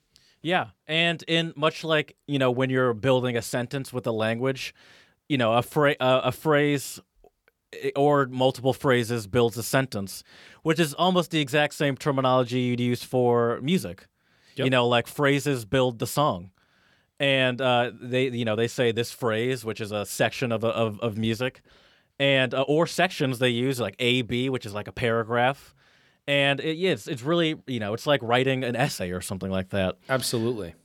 Yeah. And in much like, you know, when you're building a sentence with a language, you know, a, fra- a, a phrase or multiple phrases builds a sentence, which is almost the exact same terminology you'd use for music. Yep. You know, like phrases build the song. And uh, they, you know, they say this phrase, which is a section of, of, of music, and uh, or sections they use like A B, which is like a paragraph, and it, yeah, it's, it's really you know it's like writing an essay or something like that. Absolutely.